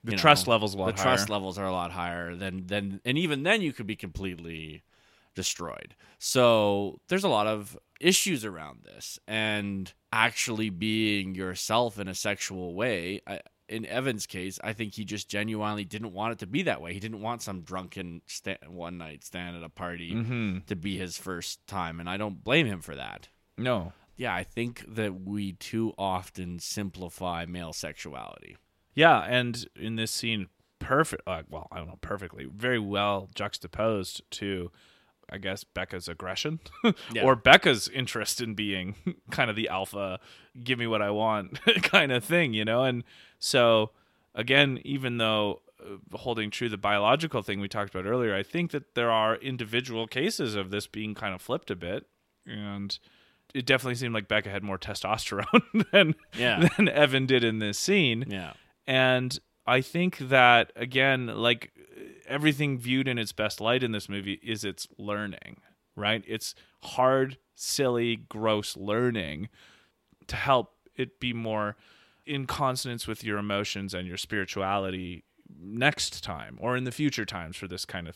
the you trust know, levels a lot the higher. trust levels are a lot higher than then and even then you could be completely destroyed so there's a lot of issues around this and actually being yourself in a sexual way i in Evan's case, I think he just genuinely didn't want it to be that way. He didn't want some drunken sta- one night stand at a party mm-hmm. to be his first time. And I don't blame him for that. No. Yeah, I think that we too often simplify male sexuality. Yeah, and in this scene, perfect. Uh, well, I don't know, perfectly. Very well juxtaposed to. I guess Becca's aggression yeah. or Becca's interest in being kind of the alpha, give me what I want kind of thing, you know? And so, again, even though holding true the biological thing we talked about earlier, I think that there are individual cases of this being kind of flipped a bit. And it definitely seemed like Becca had more testosterone than, yeah. than Evan did in this scene. Yeah. And I think that, again, like, Everything viewed in its best light in this movie is its learning, right? It's hard, silly, gross learning to help it be more in consonance with your emotions and your spirituality next time or in the future times for this kind of